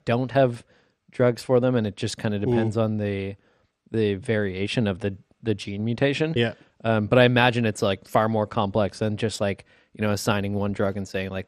don't have drugs for them, and it just kind of depends mm. on the the variation of the the gene mutation. Yeah, um, but I imagine it's like far more complex than just like you know assigning one drug and saying